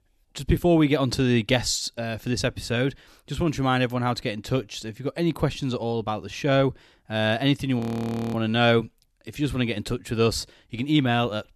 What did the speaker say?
Just before we get on to the guests uh, for this episode, just want to remind everyone how to get in touch. So if you've got any questions at all about the show, uh, anything you want to know, if you just want to get in touch with us, you can email at